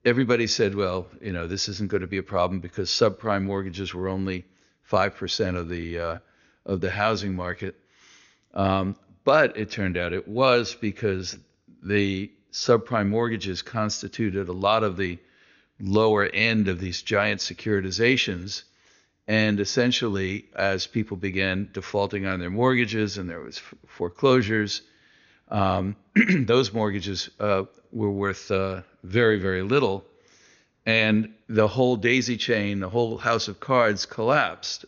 everybody said, well, you know, this isn't going to be a problem because subprime mortgages were only 5% of the, uh, of the housing market. Um, but it turned out it was because the subprime mortgages constituted a lot of the lower end of these giant securitizations and essentially as people began defaulting on their mortgages and there was f- foreclosures, um, those mortgages uh, were worth uh, very, very little. and the whole daisy chain, the whole house of cards collapsed.